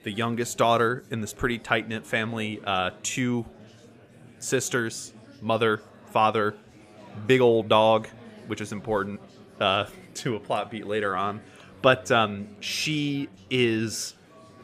the youngest daughter in this pretty tight knit family. Uh, two sisters, mother, father, big old dog, which is important uh, to a plot beat later on. But um, she is